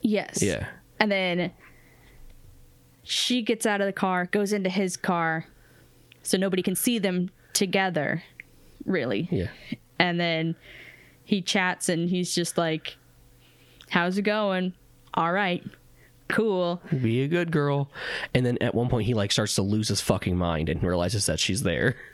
Yes. Yeah. And then she gets out of the car, goes into his car so nobody can see them together. Really. Yeah. And then he chats and he's just like how's it going? All right. Cool. Be a good girl. And then at one point he like starts to lose his fucking mind and realizes that she's there.